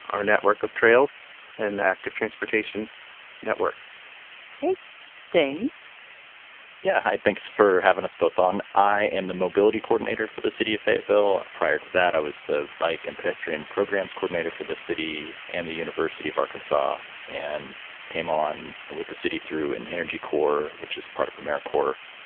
our network of trails and active transportation network. Great. Dane? Yeah, hi. Thanks for having us both on. I am the mobility coordinator for the city of Fayetteville. Prior to that, I was the bike and pedestrian programs coordinator for the city and the University of Arkansas, and came on with the city through an Energy Corps, which is part of AmeriCorps